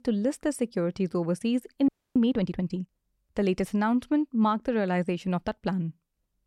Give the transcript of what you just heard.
to list their securities overseas in May 2020. The latest announcement marked the realisation of that plan.